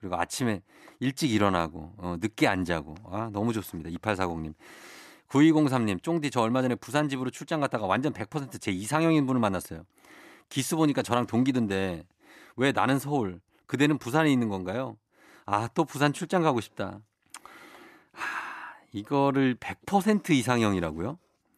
아침에 일찍 일어나고 어, 늦게 안 자고 아, 너무 좋습니다 2840님 9203님 쫑디 저 얼마 전에 부산 집으로 출장 갔다가 완전 100%제 이상형인 분을 만났어요 기수 보니까 저랑 동기던데 왜 나는 서울 그대는 부산에 있는 건가요 아또 부산 출장 가고 싶다 이거를 100% 이상형이라고요?